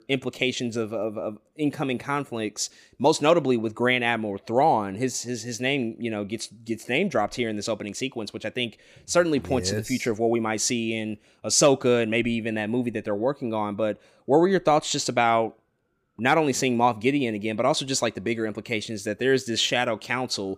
implications of of, of incoming conflicts most notably with grand admiral thrawn his, his his name you know gets gets name dropped here in this opening sequence which i think certainly points yes. to the future of what we might see in ahsoka and maybe even that movie that they're working on but what were your thoughts just about not only seeing moth gideon again but also just like the bigger implications that there is this shadow council